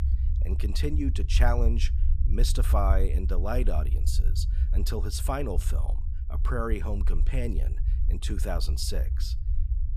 and continued to challenge, mystify, and delight audiences until his final film, A Prairie Home Companion, in 2006.